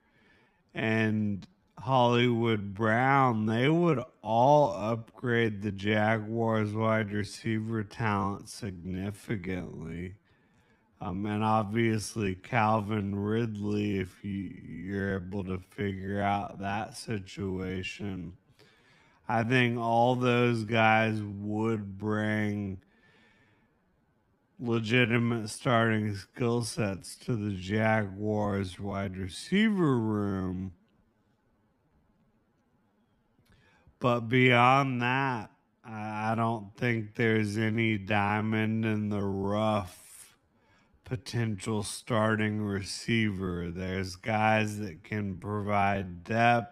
And Hollywood Brown, they would all upgrade the Jaguars wide receiver talent significantly. Um, and obviously, Calvin Ridley, if you're able to figure out that situation, I think all those guys would bring legitimate starting skill sets to the Jaguars wide receiver room. But beyond that, I don't think there's any diamond in the rough potential starting receiver. There's guys that can provide